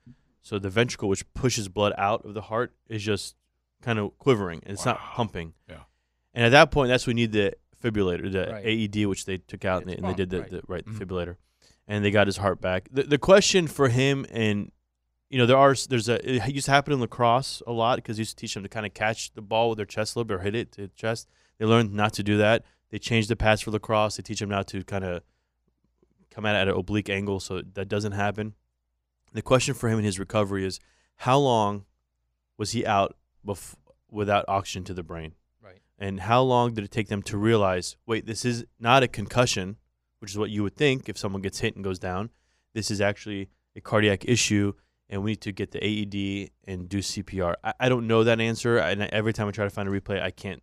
So, the ventricle, which pushes blood out of the heart, is just kind of quivering. And it's wow. not pumping. Yeah. And at that point, that's when we need the fibrillator, the right. AED, which they took out yeah, and, the, and they did the right, the, right the mm-hmm. fibrillator. And they got his heart back. The the question for him, and, you know, there are, there's a it used to happen in lacrosse a lot because they used to teach them to kind of catch the ball with their chest a little bit or hit it to the chest. They learned not to do that. They changed the pass for lacrosse, they teach them not to kind of. Come out at, at an oblique angle, so that doesn't happen. The question for him in his recovery is, how long was he out bef- without oxygen to the brain? Right. And how long did it take them to realize? Wait, this is not a concussion, which is what you would think if someone gets hit and goes down. This is actually a cardiac issue, and we need to get the AED and do CPR. I, I don't know that answer. And every time I try to find a replay, I can't.